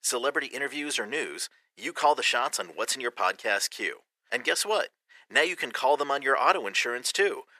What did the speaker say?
celebrity interviews or news, you call the shots on what's in your podcast queue. And guess what? Now you can call them on your auto insurance too